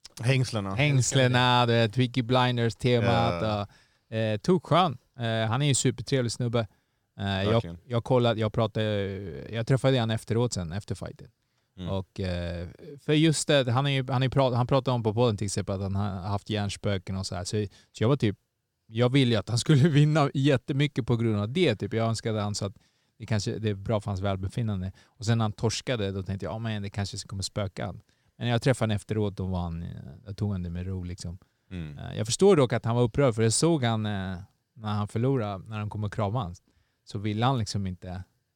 Hängslarna. Hängslena. Hängslena, det är Twicky Blinders temat. Yeah. Eh, eh, han är ju supertrevlig snubbe. Eh, jag jag kollade, jag pratade, jag träffade honom efteråt sen efter fightet. Mm. Och, för just det, Han, han, prat, han pratade om på podden till exempel att han haft hjärnspöken och sådär. Så jag var typ, jag ville ju att han skulle vinna jättemycket på grund av det. Typ. Jag önskade att han så att det kanske det är bra för hans välbefinnande. Och sen när han torskade då tänkte jag, oh, men det kanske kommer spöka han. Men jag träffade honom efteråt och då var han, jag tog han det med ro. Liksom. Mm. Jag förstår dock att han var upprörd, för jag såg han när han förlorade, när han kom och kravade Så ville han liksom inte.